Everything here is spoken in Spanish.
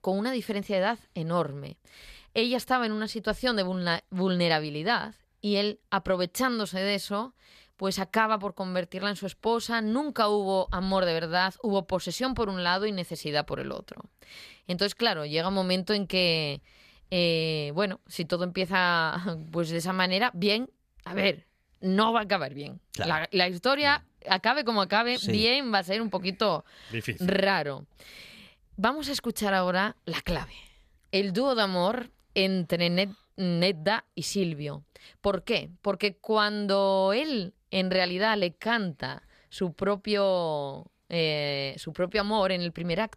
con una diferencia de edad enorme Ella estaba en una situación de vulnerabilidad Y él aprovechándose de eso Pues acaba por convertirla en su esposa Nunca hubo amor de verdad Hubo posesión por un lado Y necesidad por el otro Entonces claro, llega un momento en que eh, Bueno, si todo empieza Pues de esa manera Bien, a ver no va a acabar bien. Claro. La, la historia, sí. acabe como acabe, sí. bien, va a ser un poquito Difícil. raro. Vamos a escuchar ahora la clave. El dúo de amor entre Nedda y Silvio. ¿Por qué? Porque cuando él en realidad le canta su propio eh, su propio amor en el primer